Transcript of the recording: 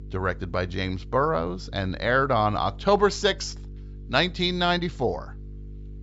directed by James Burroughs and aired on October 6th, 1994.